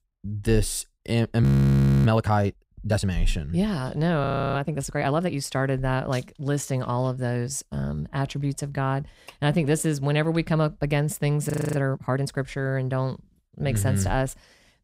this Am- amalekite decimation yeah no i think this is great i love that you started that like listing all of those um, attributes of god and i think this is whenever we come up against things that are hard in scripture and don't make mm-hmm. sense to us